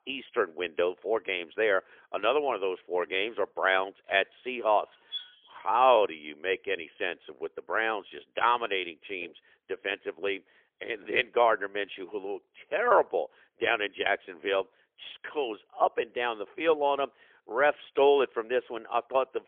Eastern window. Four games there. Another one of those four games are Browns at Seahawks. How do you make any sense of with the Browns just dominating teams defensively? And then Gardner Minshew, who looked terrible down in Jacksonville, just goes up and down the field on him. Ref stole it from this one. I thought the